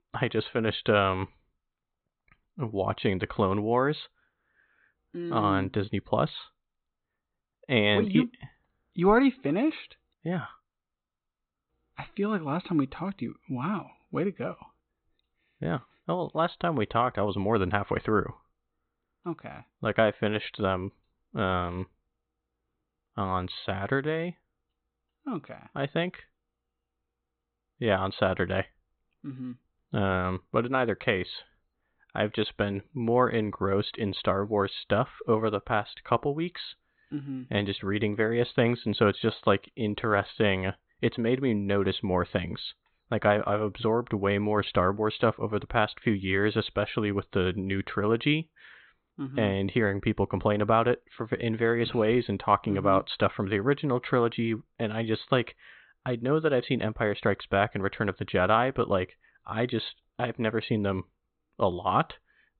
I just finished um watching the Clone Wars mm-hmm. on Disney Plus. And Wait, you, it, you already finished? Yeah. I feel like last time we talked you wow, way to go. Yeah. Well last time we talked I was more than halfway through okay like i finished them um, on saturday okay i think yeah on saturday mm-hmm. um but in either case i've just been more engrossed in star wars stuff over the past couple weeks mm-hmm. and just reading various things and so it's just like interesting it's made me notice more things like I- i've absorbed way more star wars stuff over the past few years especially with the new trilogy Mm-hmm. And hearing people complain about it for, in various ways, and talking mm-hmm. about stuff from the original trilogy, and I just like—I know that I've seen *Empire Strikes Back* and *Return of the Jedi*, but like, I just—I've never seen them a lot.